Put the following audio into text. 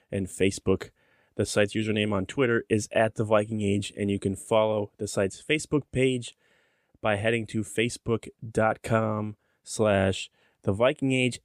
and Facebook the site's username on twitter is at the viking age and you can follow the site's facebook page by heading to facebook.com slash the viking age